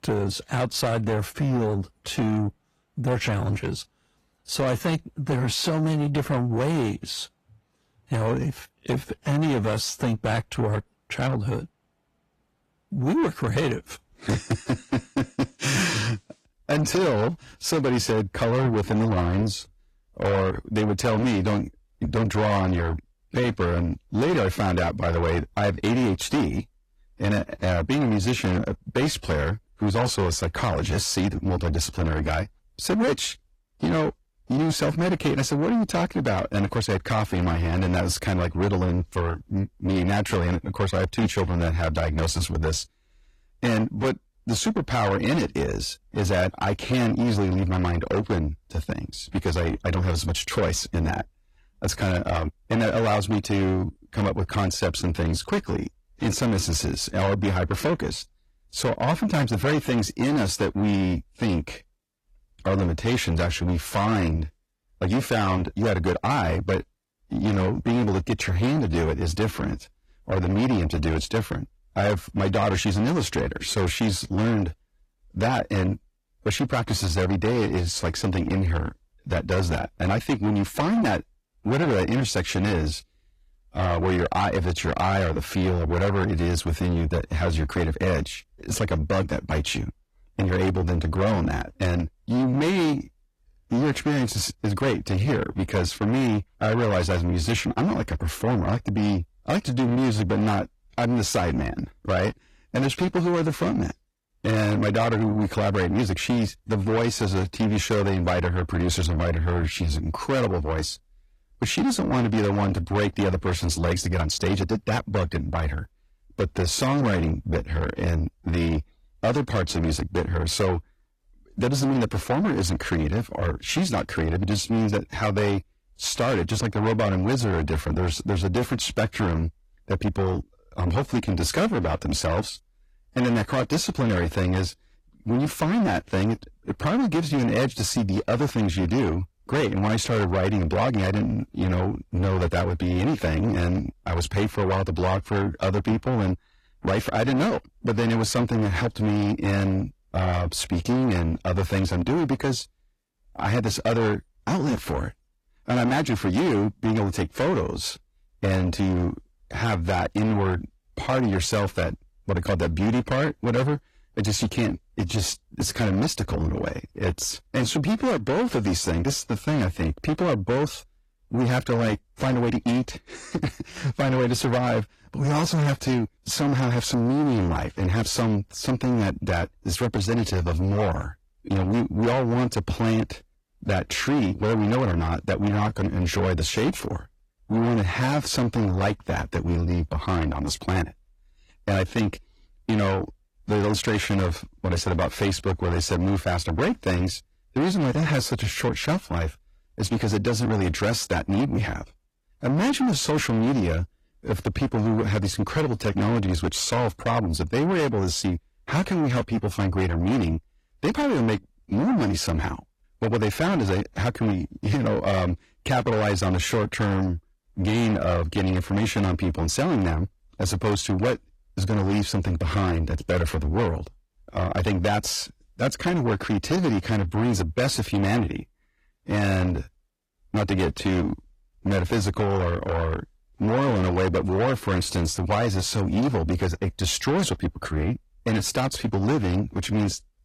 outside their field to their challenges. So I think there are so many different ways, you know. If, if any of us think back to our childhood, we were creative until somebody said "color within the lines," or they would tell me, don't, "Don't draw on your paper." And later I found out, by the way, I have ADHD, and a, a, being a musician, a bass player who is also a psychologist, see, the multidisciplinary guy said, "Rich, you know." You self medicate. And I said, What are you talking about? And of course, I had coffee in my hand, and that was kind of like Ritalin for me naturally. And of course, I have two children that have diagnosis with this. And but the superpower in it is, is that I can easily leave my mind open to things because I, I don't have as much choice in that. That's kind of, um, and that allows me to come up with concepts and things quickly in some instances or be hyper focused. So oftentimes, the very things in us that we think, our limitations actually we find like you found you had a good eye, but you know, being able to get your hand to do it is different or the medium to do it's different. I have my daughter, she's an illustrator, so she's learned that and but she practices every day. is like something in her that does that. And I think when you find that whatever that intersection is, uh, where your eye if it's your eye or the feel or whatever it is within you that has your creative edge, it's like a bug that bites you. And you're able then to grow on that. And you may, your experience is, is great to hear because for me, I realize as a musician, I'm not like a performer. I like to be, I like to do music, but not. I'm the side man, right? And there's people who are the front man. And my daughter, who we collaborate in music, she's the voice as a TV show. They invited her, producers invited her. She has an incredible voice, but she doesn't want to be the one to break the other person's legs to get on stage. That that bug didn't bite her, but the songwriting bit her, and the other parts of music bit her. So. That doesn't mean the performer isn't creative or she's not creative. It just means that how they started, just like the robot and wizard are different. There's there's a different spectrum that people um, hopefully can discover about themselves. And then that cross disciplinary thing is when you find that thing, it it probably gives you an edge to see the other things you do. Great. And when I started writing and blogging, I didn't you know know that that would be anything. And I was paid for a while to blog for other people and write for. I didn't know, but then it was something that helped me in. Uh, speaking and other things I'm doing because I had this other outlet for it. And I imagine for you being able to take photos and to have that inward part of yourself, that what I call that beauty part, whatever, it just, you can't, it just, it's kind of mystical in a way. It's, and so people are both of these things. This is the thing I think people are both, we have to like find a way to eat, find a way to survive. We also have to somehow have some meaning in life and have some, something that, that is representative of more. You know, we, we all want to plant that tree, whether we know it or not, that we're not going to enjoy the shade for. We want to have something like that that we leave behind on this planet. And I think, you know, the illustration of what I said about Facebook, where they said, move fast and break things, the reason why that has such a short shelf life is because it doesn't really address that need we have. Imagine if social media, if the people who have these incredible technologies which solve problems if they were able to see how can we help people find greater meaning they probably will make more money somehow but what they found is how can we you know um, capitalize on the short term gain of getting information on people and selling them as opposed to what is going to leave something behind that's better for the world uh, i think that's that's kind of where creativity kind of brings the best of humanity and not to get too metaphysical or, or moral in a way but war for instance the why is it so evil because it destroys what people create and it stops people living which means